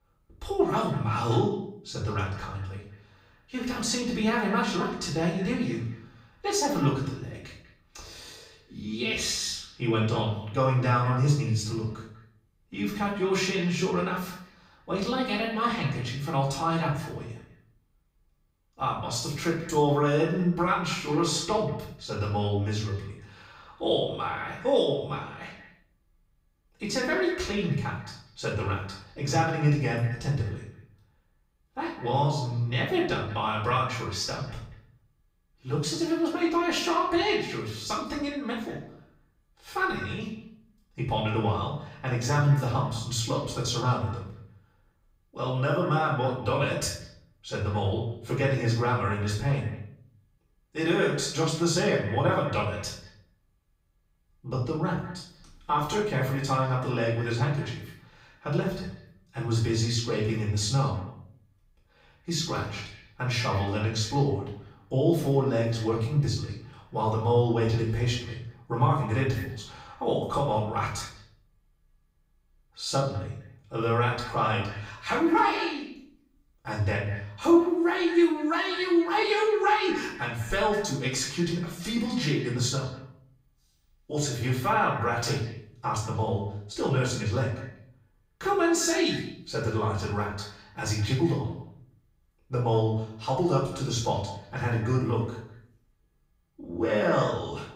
Poor old mole! said the rat kindly. You don't seem to be having much luck today, do you? Let's have a look at the leg. Yes, he went on, going down on his knees to look. You've cut your shin, sure enough. Wait till I get at my handkerchief, and I'll tie it up for you. I must have tripped over a hidden branch or a stump, said the mole miserably. Oh my, oh my. It's a very clean cut, said the rat, examining it again attentively that was never done by a branch or a stump looks as if it was made by a sharp edge or something in metal funny he pondered a while and examined the humps and slopes that surrounded them well never mind what done it said the mole forgetting his grammar in his pain it hurts just the same whatever done it but the rat after carefully tying up the leg with his handkerchief had left him and was busy scraping in the snow he scratched and shovelled and explored, all four legs working busily, while the mole waited impatiently, remarking at intervals, Oh, come on, rat. Suddenly the rat cried, Hooray! and then, Hooray, you ray, you ray, you and fell to executing a feeble jig in the snow. What have you found, Ratty? asked the mole, still nursing his leg. Come and see, said the delighted rat, as he jiggled on. The Mole hobbled up to the spot and had a good look. "'Well,'